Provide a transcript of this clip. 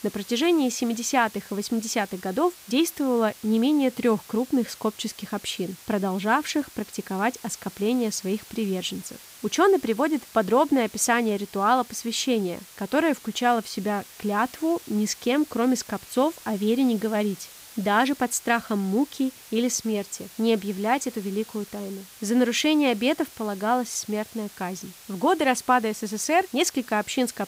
на протяжении 70-х и 80-х годов действовало не менее трех крупных скопческих общин, продолжавших практиковать оскопление своих приверженцев. Ученые приводят подробное описание ритуала посвящения, которое включало в себя клятву ни с кем, кроме скопцов, о вере не говорить, даже под страхом муки или смерти, не объявлять эту великую тайну. За нарушение обетов полагалась смертная казнь. В годы распада СССР несколько общин